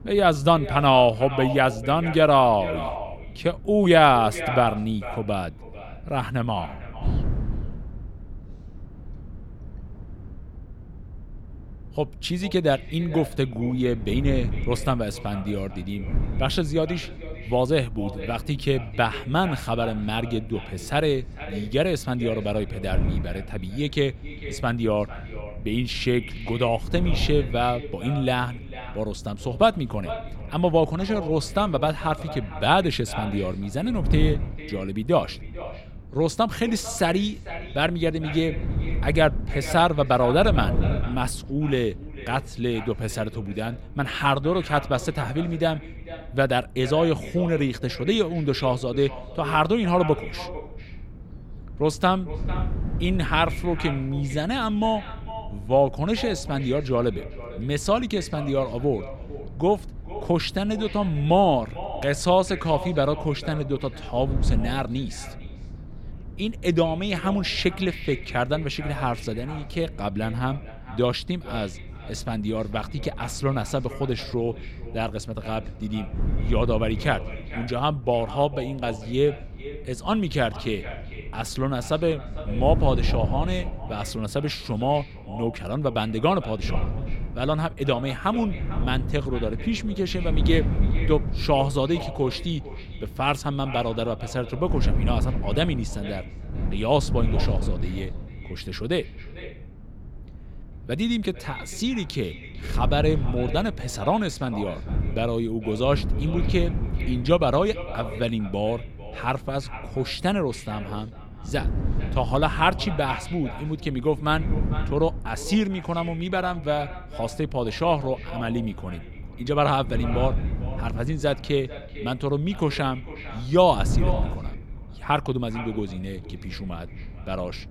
به یزدان پناه و به یزدان گرای که اوی است بر نیک و بد خب چیزی که در این گفتگوی بین رستم و اسپندیار دیدیم بخش زیادیش واضح بود وقتی که بهمن خبر مرگ دو پسر دیگر اسپندیار رو برای پدر میبره طبیعیه که اسپندیار به این شکل گداخته میشه و با این لحن با رستم صحبت میکنه اما واکنش رستم و بعد حرفی که بعدش اسپندیار میزنه نکته جالبی داشت رستم خیلی سریع برمیگرده میگه اگر پسر و برادر من مسئول قتل دو پسر تو بودند من هر دو رو کت بسته تحویل میدم و در ازای خون ریخته شده یا اون دو شاهزاده تو هر دو اینها رو بکش رستم این حرف رو که میزنه اما واکنش اسپندیار جالبه مثالی که اسپندیار آورد گفت کشتن دوتا مار قصاص کافی برای کشتن دوتا تاووس نر نیست این ادامه همون شکل فکر کردن و شکل حرف زدنی که قبلا هم داشتیم از اسپندیار وقتی که اصل و نسب خودش رو در قسمت قبل دیدیم یادآوری کرد اونجا هم بارها به این قضیه از آن می کرد که اصل و نصب ما پادشاهانه و اصل و نصب شما نوکران و بندگان پادشاه و الان هم ادامه همون منطق رو داره پیش می کشه و میگه تو شاهزاده که کشتی به فرض هم من برادر و پسرت رو بکشم اینا اصلا آدمی نیستن در قیاس با این دو شاهزاده کشته شده و دیدیم که تأثیری که خبر مردن پسران اسمندیار برای او گذاشت این بود که اینجا برای اولین بار حرف از کشتن رستم هم زد تا حالا هرچی بحث بود این بود که میگفت من تو رو اسیر میکنم و میبرم و خواسته پادشاه رو عملی میکنیم اینجا برای اولین بار حرف از این زد که من تو رو میکشم یا اسیرت میکنم هر کدوم از این دو گزینه که پیش اومد براش